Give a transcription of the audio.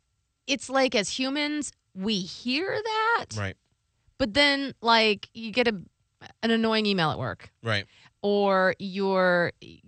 it's like as humans we hear that right but then like you get a an annoying email at work right or you're